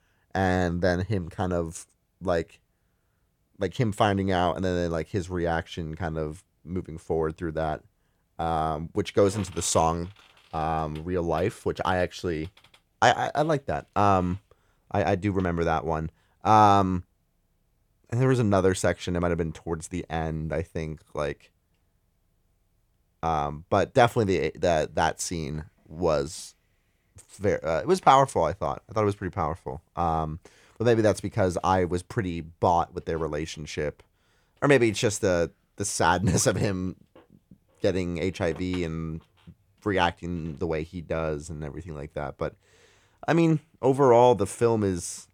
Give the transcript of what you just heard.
and then him kind of like like him finding out, and then, then like his reaction, kind of moving forward through that, um, which goes into the song um real life which i actually I, I i like that um i i do remember that one um and there was another section it might have been towards the end i think like um but definitely the that that scene was fair uh, it was powerful i thought i thought it was pretty powerful um but maybe that's because i was pretty bought with their relationship or maybe it's just the the sadness of him getting hiv and Reacting the way he does and everything like that, but I mean, overall, the film is